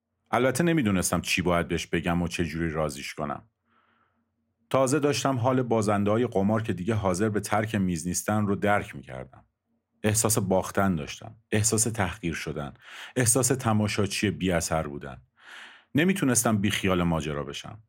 البته نمیدونستم چی باید بهش بگم و چه جوری رازیش کنم. تازه داشتم حال بازنده های قمار که دیگه حاضر به ترک میز نیستن رو درک میکردم. احساس باختن داشتم احساس تحقیر شدن احساس تماشاچی بی اثر بودن نمیتونستم بی خیال ماجرا بشم